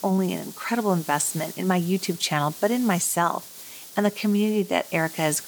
only an incredible investment in my YouTube channel but in myself and the community that erica has